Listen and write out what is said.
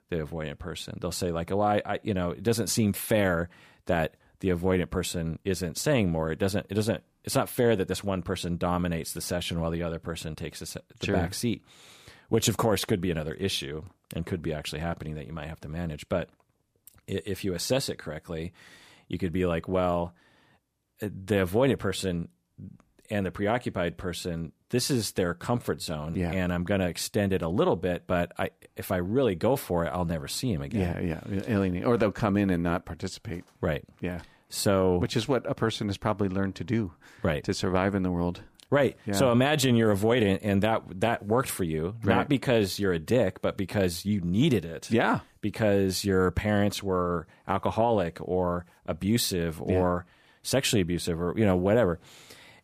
the avoidant person. They'll say like, oh, I, I, you know, it doesn't seem fair that the avoidant person isn't saying more. It doesn't. It doesn't. It's not fair that this one person dominates the session while the other person takes the, se- the back seat. Which of course could be another issue, and could be actually happening that you might have to manage. But if you assess it correctly, you could be like, "Well, the avoidant person and the preoccupied person, this is their comfort zone, yeah. and I'm going to extend it a little bit. But I, if I really go for it, I'll never see him again. Yeah, yeah, Aliening. or they'll come in and not participate. Right. Yeah. So, which is what a person has probably learned to do, right, to survive in the world. Right. Yeah. So imagine you're avoidant and that that worked for you, right. not because you're a dick, but because you needed it. Yeah. Because your parents were alcoholic or abusive yeah. or sexually abusive or, you know, whatever.